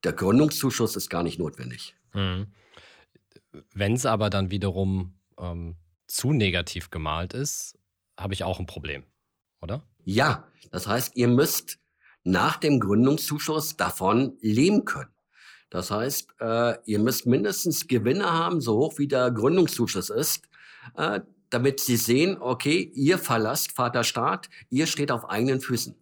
Der Gründungszuschuss ist gar nicht notwendig. Mhm. Wenn es aber dann wiederum ähm, zu negativ gemalt ist, habe ich auch ein Problem, oder? Ja, das heißt, ihr müsst nach dem Gründungszuschuss davon leben können. Das heißt, ihr müsst mindestens Gewinne haben, so hoch wie der Gründungszuschuss ist, damit sie sehen, okay, ihr verlasst Vater Staat, ihr steht auf eigenen Füßen.